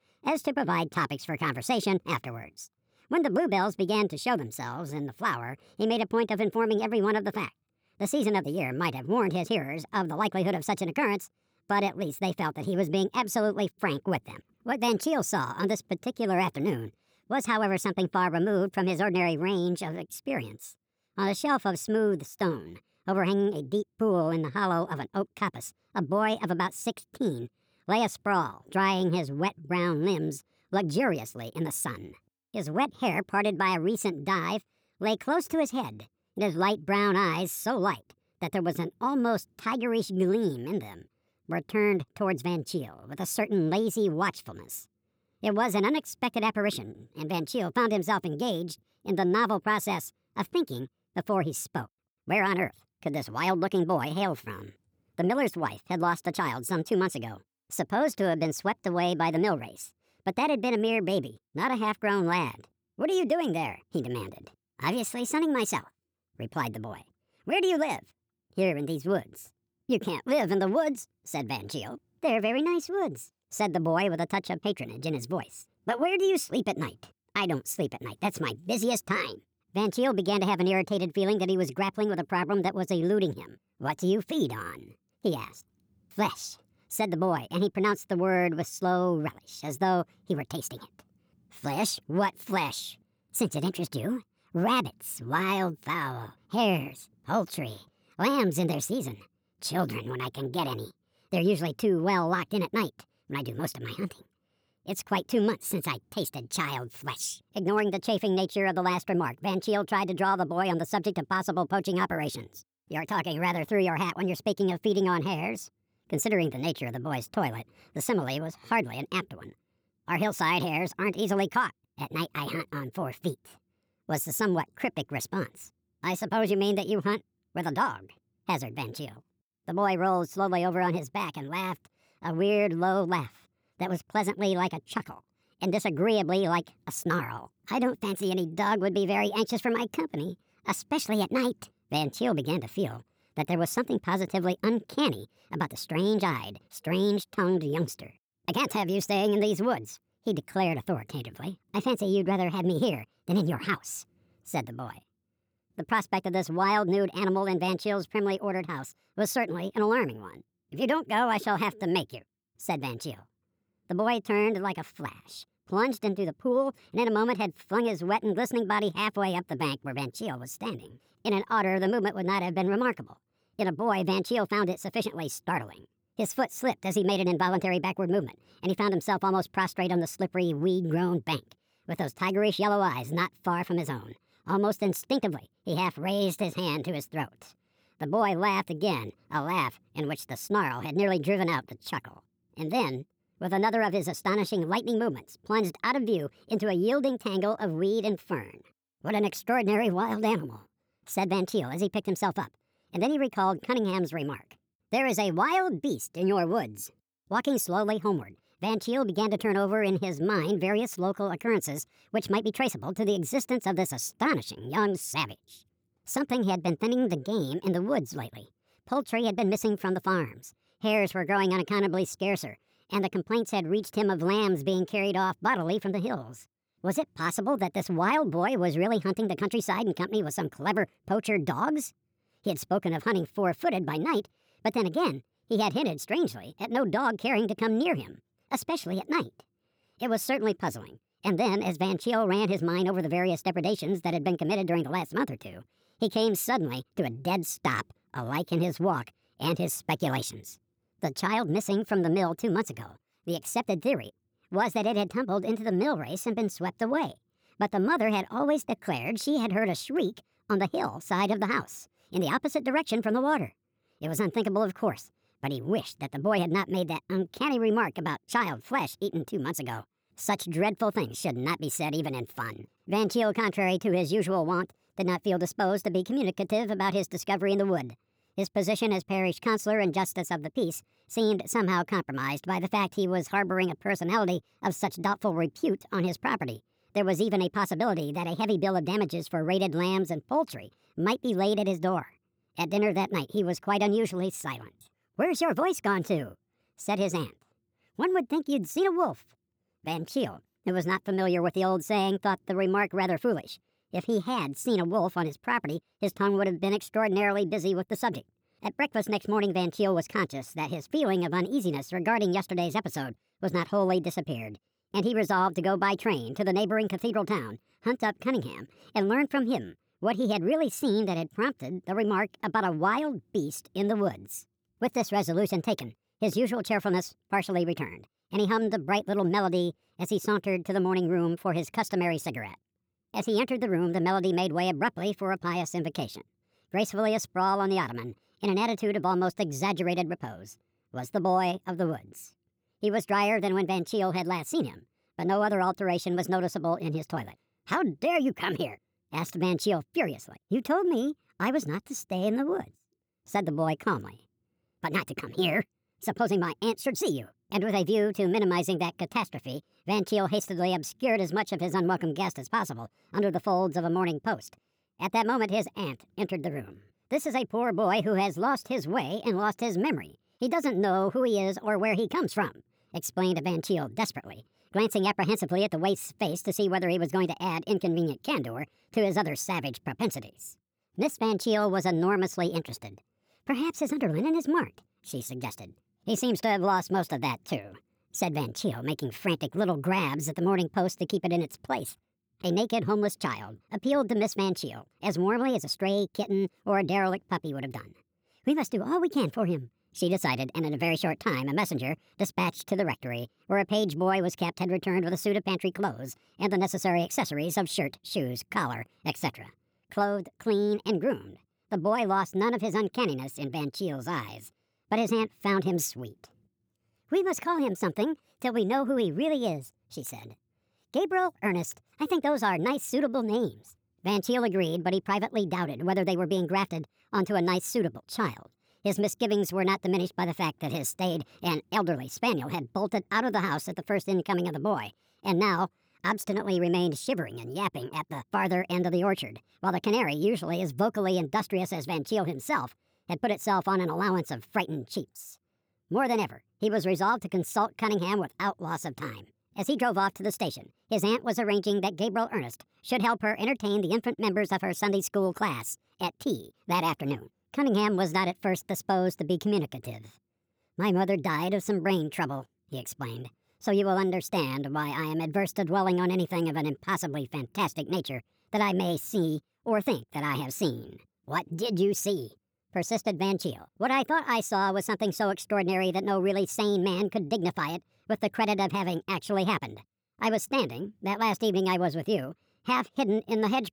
as to provide topics for conversation afterwards when the bluebells began to show themselves in the flower he made a point of informing every one of the facts the season of the year might have warned his hearers of the likelihood of such an occurrence, but at least they felt that he was being absolutely frank with them. What Van Cheele saw on this particular afternoon was, however, something far removed from his ordinary range of experience. On a shelf of smooth stone, overhanging a deep pool in the hollow of an oak coppice, a boy of about sixteen. Lay a sprawl, drying his wet brown limbs luxuriously in the sun. His wet hair, parted by a recent dive, lay close to his head, and his light brown eyes, so light that there was an almost tigerish gleam in them, were turned towards Van Cheele with a certain lazy watchfulness. It was an unexpected apparition, and Van Cheele found himself engaged in the novel process of thinking before he spoke. Where on earth could this wild looking boy hail from? The miller's wife had lost a child some two months ago, supposed to have been swept away by the mill race, but that had been a mere baby, not a half grown lad. What are you doing there? he demanded. Obviously sunning myself, replied the boy. Where do you live? Here in these woods. You can't live in the woods, said Van Cheele. They're very nice woods, said the boy with a touch of patronage in his voice. But where do you sleep at night? I don't sleep at night, that's my busiest time. Van Cheele began to have an irritated feeling that he was grappling with a problem that was eluding him. What do you feed on? he asked. Flesh, said the boy, and he pronounced the word with slow relish, as though he were tasting it. Flesh? What flesh? Since it interests you. Rabbits, wild fowl, hares, poultry, lambs in their season, children when I can get any. They're usually too well locked in at night. When I do most of my hunting. It's quite two months since I tasted child flesh. Ignoring the chafing nature of the last remark, Van Cheele tried to draw the boy on the subject of possible poaching operations. You're talking rather through your hat when you're speaking of feeding on hares. Considering the nature of the boy's toilet, the simile was hardly an apt one. Our hillside hares aren't easily caught. At night I hunt on four feet was the somewhat cryptic response. I suppose you mean that you hunt with a dog, hazard Van Gio. The boy rolled slowly over on his back and laughed, a weird low laugh that was pleasantly like a chuckle, and disagreeably like a snarl. I don't fancy any dog would be very anxious for my company, especially at night van cheele began to feel that there was something positively uncanny about the strange eyed strange tongued youngster i can't have you staying in these woods he declared authoritatively i fancy you'd rather have me here than in your house said the boy. the prospect of this wild nude animal in van cheele's primly ordered house was certainly an alarming one. "If you don't go, I shall have to make you," said Van Cheele. The boy turned like a flash, plunged into the pool, and in a moment had flung his wet and glistening body halfway up the bank where Van Cheele was standing. In an otter, the movement would not have been remarkable; in a boy, Van Cheele found it sufficiently startling. His foot slipped as he made an involuntary backward movement. And he found himself almost prostrate on the slippery, weed grown bank, with those tigerish yellow eyes not far from his own. Almost instinctively, he half raised his hand to his throat. The boy laughed again, a laugh in which the snarl had nearly driven out the chuckle. And then, with another of his astonishing lightning movements plunged out of view into a yielding tangle of weed and fern. What an extraordinary wild animal, said Van Tiel as he picked himself up, and then he recalled Cunningham's remark. There is a wild beast in your woods. Walking slowly homeward. Van Chiel began to turn over in his mind various local occurrences which might be traceable to the existence of this astonishing young savage. Something had been thinning the game in the woods lately. Poultry had been missing from the farms. Hares were growing unaccountably scarcer, and the complaints had reached him of lambs being carried off bodily from the hills. Was it possible that this wild boy was really hunting the countryside in company with some clever poacher dogs? He had spoken of hunting four footed by night, but then again he had hinted strangely at no dog caring to come near him, especially at night. It was certainly puzzling, and then, as Van Cheele ran his mind over the various depredations that had been committed during the last month or two, he came suddenly to a dead stop, alike in his walk and his speculations. The child missing from the mill two months ago, the accepted theory, was that it had tumbled into the mill race and been swept away. But the mother had always declared she had heard a shriek on the hill side of the house, in the opposite direction from the water. It was unthinkable, of course. But he wished that the boy had not made that uncanny remark about child flesh eaten two months ago. Such dreadful things should not be said even in fun. Van Chiel, contrary to his usual wont, did not feel disposed to be communicative about his discovery in the wood. His position as parish counselor and justice of the peace seemed somehow compromised by the fact he was harboring a personality of such doubtful repute on his property there was even a possibility that a heavy bill of damages for raided lambs and poultry might be laid at his door at dinner that night he was quite unusually silent. where's your voice gone to said his aunt one would think you'd seen a wolf van cheele who was not familiar with the old saying thought the remark rather foolish. If he had seen a wolf on his property, his tongue would have been extraordinarily busy with the subject. At breakfast next morning, Van Cheele was conscious that his feeling of uneasiness regarding yesterday's episode was not wholly disappeared, and he resolved to go by train to the neighboring cathedral town, hunt up Cunningham, and learn from him what he had really seen that had prompted the remark about a wild beast in the woods with this resolution taken his usual cheerfulness partially returned and he hummed a bright little melody as he sauntered to the morning room for his customary cigarette. as he entered the room the melody made way abruptly for a pious invocation gracefully asprawl on the ottoman in an attitude of almost exaggerated repose was the boy of the woods he was drier than when van cheele had last seen him but no other alteration was noticeable in his toilet how dare you come here asked van cheele furiously. you told me i was not to stay in the woods said the boy calmly but not to come here supposing my aunt should see you and with a view to minimizing that catastrophe. Van Chiel hastily obscured as much of his unwelcome guest as possible under the folds of a Morning Post. At that moment, his aunt entered the room. This is a poor boy who has lost his way and lost his memory. He doesn't know who he is or where he comes from, explained Van Chiel desperately, glancing apprehensively at the waist's face to see whether he was going to add inconvenient candor to his other savage propensities miss van cheele was enormously interested perhaps his underlinen is marked she suggested he seems to have lost most of that too said van cheele making frantic little grabs at the morning post to keep it in its place. a naked homeless child appealed to miss van Chiel as warmly as a stray kitten or a derelict puppy would have done. We must do all we can for him, she decided, and in a very short time, a messenger, dispatched to the rectory, where a page boy was kept, had returned with a suit of pantry clothes and the necessary accessories of shirt, shoes, collar, etc. Clothed clean and groomed, the boy lost none of his uncanniness in Van Cheele's eyes, but his aunt found him sweet. We must call him something till we know who he really is she said gabriel ernest i think those are nice suitable names van Cheele agreed but he privately doubted whether they were being grafted onto a nice suitable child his misgivings were not diminished by the fact that his staid and elderly spaniel had bolted out of the house at the first incoming of the boy and now Obstinately remained shivering and yapping at the farther end of the orchard, while the canary, usually as vocally industrious as Van Cheele himself, had put itself on an allowance of frightened cheeps. More than ever, he was resolved to consult Cunningham without loss of time. As he drove off to the station, his aunt was arranging that Gabriel Ernest should help her entertain the infant members of her Sunday school class at tea that afternoon. Cunningham was not at first disposed to be communicative. My mother died of some brain trouble, he explained, so you will understand why I am adverse to dwelling on anything of an impossibly fantastic nature that I may see or think that I have seen. What did you see? persisted Van cheele. What I thought I saw was something so extraordinary that no really sane man could dignify it with the credit of having actually happened. I was standing, that last evening I was with you, half hidden in the hedge